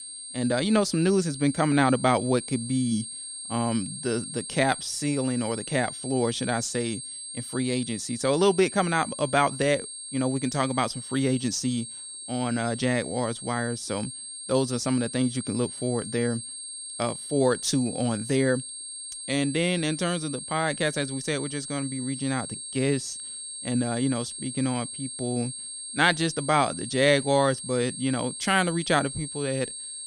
And, uh, you know, some news has been coming out about what could be, um, the the cap ceiling or the cap floor should I say in free agency so a little bit coming up about that you know we can talk about some free agency on uh, Jaguars wires so those are some of the things you can look forward there uh, for to on there and then in terms of the podcast as we said we're just going to be reaching out to guests and uh, you know speaking on people not just about the Jaguars but you know trying to reach out to people that